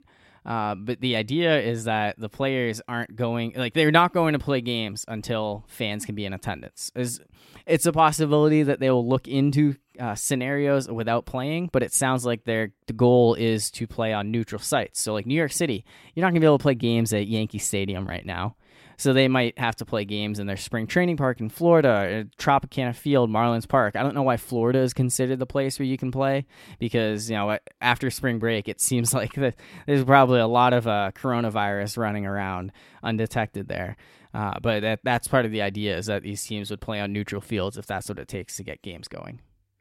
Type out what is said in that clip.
Uh, but the idea is that the players aren't going like they're not going to play games until fans can be in attendance. Is it's a possibility that they will look into uh, scenarios without playing, but it sounds like their goal is to play on neutral sites. so like new york city, you're not going to be able to play games at yankee stadium right now. so they might have to play games in their spring training park in florida, or in tropicana field, marlins park. i don't know why florida is considered the place where you can play, because, you know, after spring break, it seems like that there's probably a lot of uh, coronavirus running around undetected there. Uh, but that that's part of the idea, is that these teams would play on neutral fields if that's what it takes to get games going.